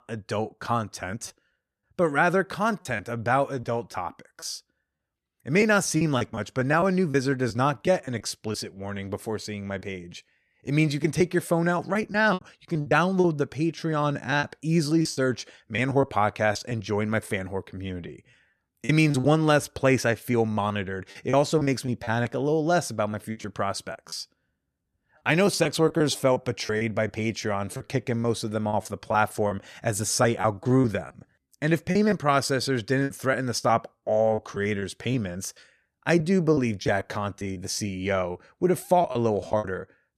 adult content, but rather content about adult topics. It may not seem like much, but now a new visitor does not get an explicit warning before seeing my page. It means you can take your phone out right now. You can download the Patreon app, easily search Manhor podcast and join my fanhor community. It means one less place I feel monitored. It also makes me panic a little less about my future prospects. I know sex workers felt betrayed by Patreon for kicking most of them off the platform as the site outgrew them. And if payment processors didn't threaten to stop all creators' payments, I do believe Jack Conti, the CEO, would have fought a little harder